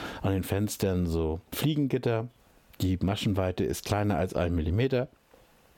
an den Fenstern so Fliegengitter. Die Maschenweite ist kleiner als ein Millimeter. Ja.